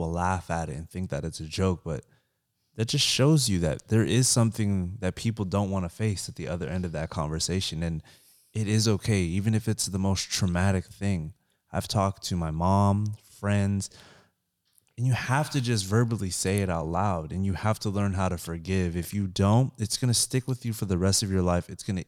laugh at it and think that it's a joke but that just shows you that there is something that people don't want to face at the other end of that conversation and it is okay even if it's the most traumatic thing i've talked to my mom friends and you have to just verbally say it out loud and you have to learn how to forgive if you don't it's going to stick with you for the rest of your life it's going to